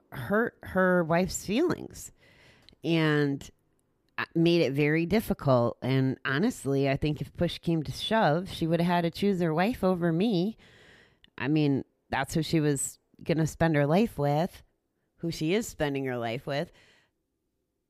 hurt her wife's feelings and made it very difficult and honestly i think if push came to shove she would have had to choose her wife over me i mean that's who she was going to spend her life with who she is spending her life with